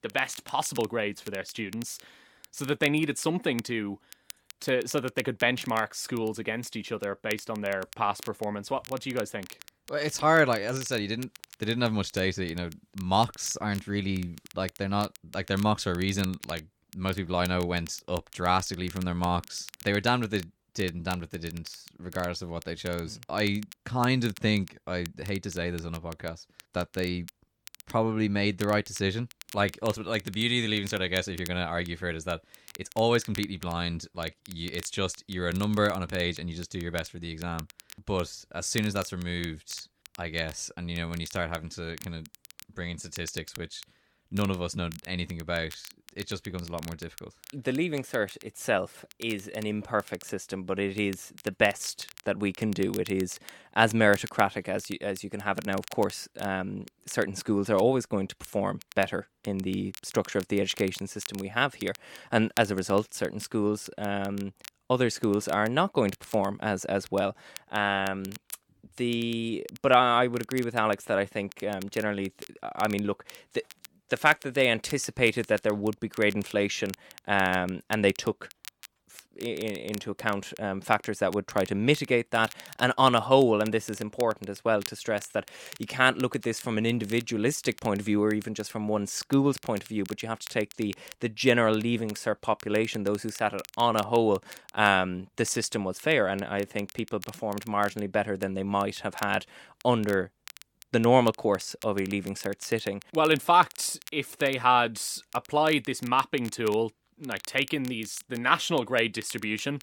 the best possible grades for their students. So that they needed something to to so that they could benchmark schools against each other based on their past performance. What what do you guys think? Well, it's hard. Like as I said, you didn't they didn't have much data, you know. Mocks aren't really like they're not like their mocks for a reason. Like most people I know went up drastically from their mocks. They were damned with the did and damned if they didn't. Regardless of what they chose, mm. I kind of think I hate to say this on a podcast that they probably made the right decision. Like ultimately, like the beauty of the leaving sort. I guess if you're going to argue for it, is that it's always completely blind. Like you, it's just you're a number on a page, and you just do your best for the exam. But as soon as that's removed, I guess, and you know when you start having to kind of bring in statistics, which. None of us know anything about it. Just becomes a lot more difficult. The leaving cert itself is an imperfect system, but it is the best that we can do. It is as meritocratic as you, as you can have it now. Of course, um, certain schools are always going to perform better in the structure of the education system we have here, and as a result, certain schools, um, other schools, are not going to perform as as well. Um, the but I, I would agree with Alex that I think um, generally. Th- I mean, look. The, the fact that they anticipated that there would be great inflation, um, and they took f- in, into account um, factors that would try to mitigate that. And on a whole, and this is important as well to stress that you can't look at this from an individualistic point of view, or even just from one school's point of view. But you have to take the the general leaving sir population, those who sat it on a whole. Um, the system was fair, and I think people performed marginally better than they might have had under the normal course of a leaving cert sitting. Well, in fact, if they had applied this mapping tool, like taking these the national grade distribution